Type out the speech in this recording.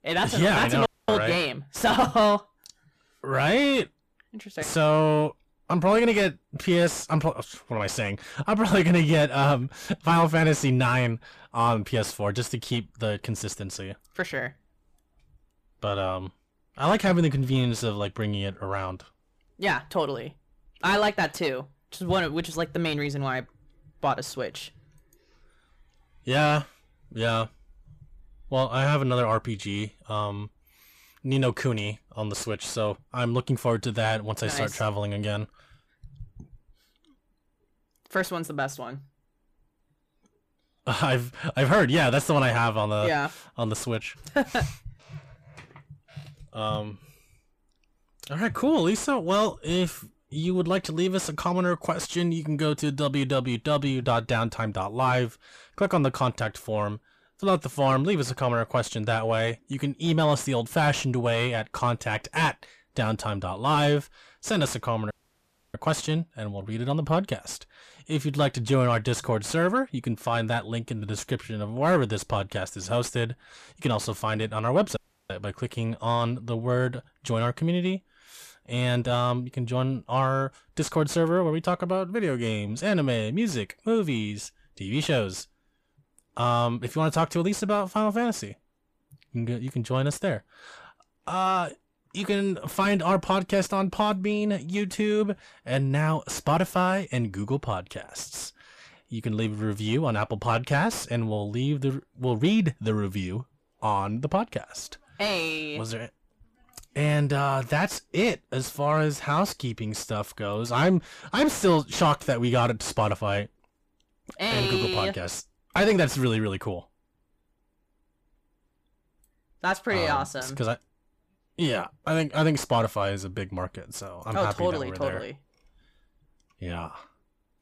Hey, that's a, yeah, that's I know, an old right? game. So, right. Interesting. So I'm probably gonna get PS. am pro- What am I saying? I'm probably gonna get um Final Fantasy Nine on PS4 just to keep the consistency for sure. But um i like having the convenience of like bringing it around yeah totally i like that too which is, one of, which is like the main reason why i bought a switch yeah yeah well i have another rpg um nino kuni on the switch so i'm looking forward to that once i nice. start traveling again first one's the best one i've i've heard yeah that's the one i have on the yeah. on the switch Um all right, cool. Lisa, well, if you would like to leave us a comment or a question, you can go to www.downtime.live, click on the contact form, fill out the form, leave us a comment or question that way. You can email us the old-fashioned way at contact at downtime. Send us a comment or question, and we'll read it on the podcast. If you'd like to join our Discord server, you can find that link in the description of wherever this podcast is hosted. You can also find it on our website by clicking on the word join our community. And um, you can join our Discord server where we talk about video games, anime, music, movies, TV shows. Um, if you want to talk to Elise about Final Fantasy, you can join us there. Uh, you can find our podcast on Podbean, YouTube, and now Spotify and Google Podcasts. You can leave a review on Apple Podcasts, and we'll leave the we'll read the review on the podcast. Hey. Was there? A- and uh, that's it as far as housekeeping stuff goes. I'm I'm still shocked that we got it to Spotify hey. and Google Podcasts. I think that's really really cool. That's pretty um, awesome. Because I. Yeah. I think I think Spotify is a big market, so I'm oh, happy to totally, totally. there. Oh, totally, totally. Yeah. Uh,